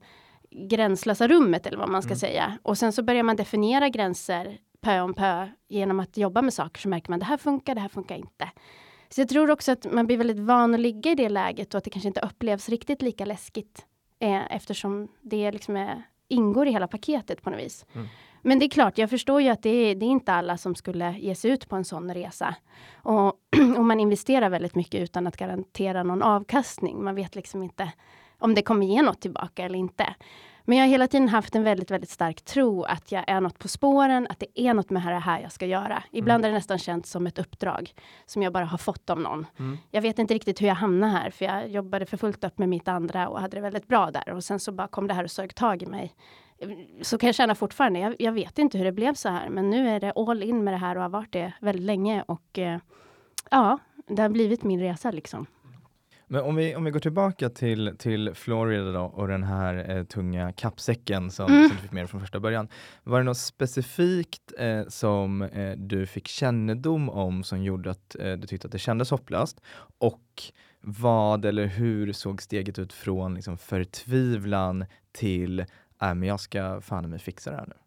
gränslösa rummet, eller vad man ska mm. säga. Och sen så börjar man definiera gränser pö om pö, genom att jobba med saker, så märker man det här funkar, det här funkar inte. Så jag tror också att man blir väldigt van att ligga i det läget, och att det kanske inte upplevs riktigt lika läskigt, eh, eftersom det liksom är, ingår i hela paketet på något vis. Mm. Men det är klart, jag förstår ju att det är, det är inte alla som skulle ge sig ut på en sån resa. Och, och man investerar väldigt mycket utan att garantera någon avkastning. Man vet liksom inte om det kommer ge något tillbaka eller inte. Men jag har hela tiden haft en väldigt, väldigt stark tro att jag är något på spåren, att det är något med det här jag ska göra. Ibland är det nästan känt som ett uppdrag som jag bara har fått av någon. Jag vet inte riktigt hur jag hamnade här, för jag jobbade för fullt upp med mitt andra och hade det väldigt bra där. Och sen så bara kom det här och sökte tag i mig. Så kan jag känna fortfarande, jag vet inte hur det blev så här men nu är det all in med det här och har varit det väldigt länge. och Ja, det har blivit min resa liksom. Men om, vi, om vi går tillbaka till, till Florida då och den här eh, tunga kapsäcken som, mm. som du fick med dig från första början. Var det något specifikt eh, som eh, du fick kännedom om som gjorde att eh, du tyckte att det kändes hopplöst? Och vad eller hur såg steget ut från liksom, förtvivlan till men jag ska fan mig fixa det här nu.